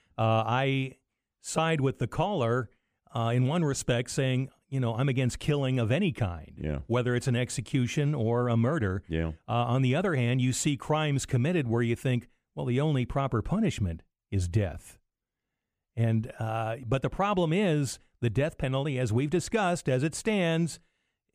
Uh, I side with the caller uh, in one respect, saying, you know, I'm against killing of any kind, yeah. whether it's an execution or a murder. Yeah. Uh, on the other hand, you see crimes committed where you think, well, the only proper punishment is death. And uh, but the problem is the death penalty, as we've discussed, as it stands,